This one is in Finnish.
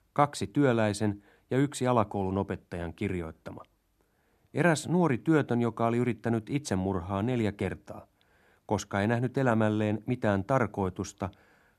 kaksi työläisen ja yksi alakoulun opettajan kirjoittama. Eräs nuori työtön, joka oli yrittänyt itsemurhaa neljä kertaa, koska ei nähnyt elämälleen mitään tarkoitusta,